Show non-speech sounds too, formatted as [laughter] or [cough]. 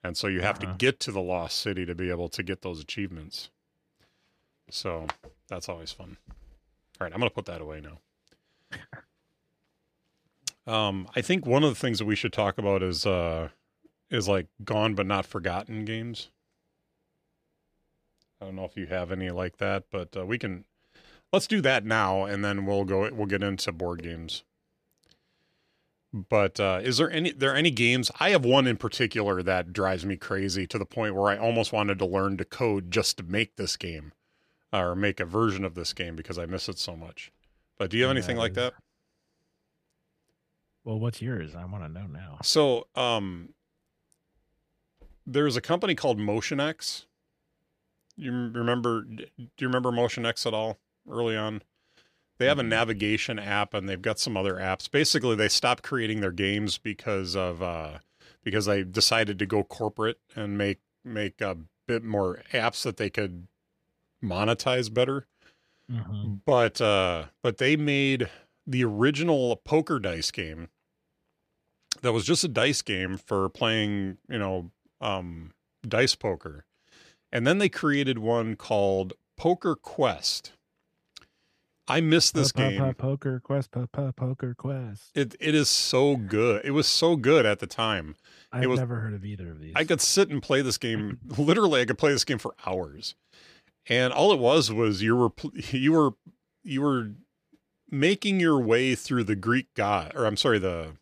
And so you have uh-huh. to get to the Lost City to be able to get those achievements. So, that's always fun. All right, I'm going to put that away now. Um, I think one of the things that we should talk about is uh is like gone but not forgotten games. I don't know if you have any like that, but uh, we can let's do that now and then we'll go, we'll get into board games. But, uh, is there any, are there are any games I have one in particular that drives me crazy to the point where I almost wanted to learn to code just to make this game or make a version of this game because I miss it so much. But do you have anything uh, like that? Well, what's yours? I want to know now. So, um, there's a company called motion X. You remember, do you remember motion X at all? Early on, they have a navigation app, and they've got some other apps. Basically, they stopped creating their games because of uh, because they decided to go corporate and make make a bit more apps that they could monetize better. Mm-hmm. But uh, but they made the original poker dice game that was just a dice game for playing, you know, um, dice poker, and then they created one called Poker Quest. I missed this pa, pa, pa, game. Pa, poker Quest, pa, pa, Poker Quest. It it is so good. It was so good at the time. I've was, never heard of either of these. I could sit and play this game. [laughs] literally, I could play this game for hours. And all it was was you were you were you were making your way through the Greek gods, or I'm sorry, the